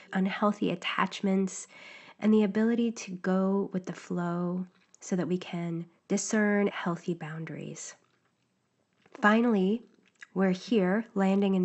unhealthy attachments and the ability to go with the flow so that we can discern healthy boundaries. Finally, we're here, landing in